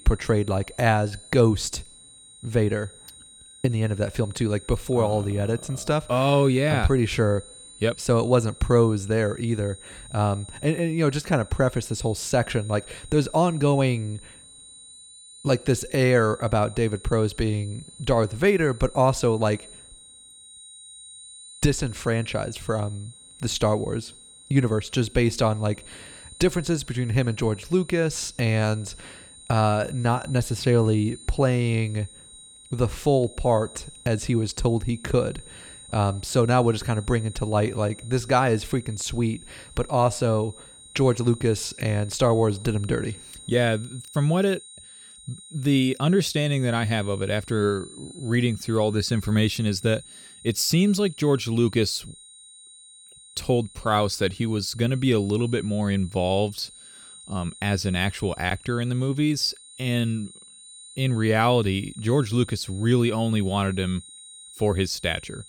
portrayed like as Ghost Vader in the end of that film too, like before uh, all the edits and stuff. Uh, oh yeah. I'm pretty sure. Yep. So it wasn't prose there either. Um and, and you know, just kind of preface this whole section, like there's ongoing like this air about David Prose being Darth Vader, but also like disenfranchised from the Star Wars universe just based on like Differences between him and George Lucas, and uh, not necessarily playing the full part as he was told he could. Um, so now we're we'll just kind of bringing to light: like this guy is freaking sweet, but also George Lucas and Star Wars did him dirty. Yeah, from what it, the understanding that I have of it after reading through all this information is that it seems like George Lucas. Told Prowse that he was going to be a little bit more involved um, as an actual actor in the movies, and in reality, George Lucas really only wanted him for his stature.